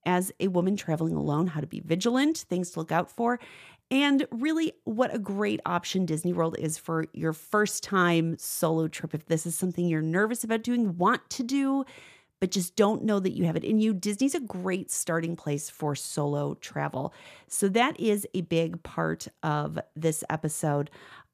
as a woman traveling alone, how to be vigilant, things to look out for, and really what a great option Disney World is for your first time solo trip. If this is something you're nervous about doing, want to do. But just don't know that you have it in you. Disney's a great starting place for solo travel. So, that is a big part of this episode.